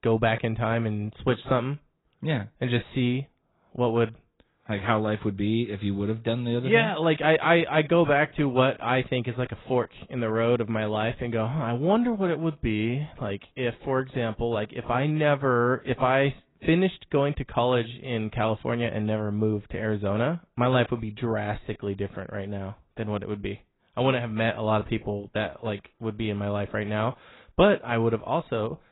go back in time and switch something. Yeah, and just see what would. Like how life would be if you would have done the other yeah, thing? Yeah, like I, I, I go back to what I think is like a fork in the road of my life and go, huh, I wonder what it would be like if, for example, like if I never if I finished going to college in California and never moved to Arizona, my life would be drastically different right now than what it would be. I wouldn't have met a lot of people that like would be in my life right now, but I would have also